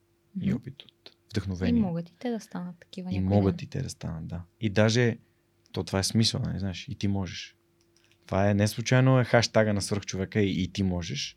и опит. Вдъхновение и могат и те да станат такива и могат дни. и те да станат да и даже то това е смисъл не знаеш и ти можеш това е не случайно е хаштага на свърх човека и, и ти можеш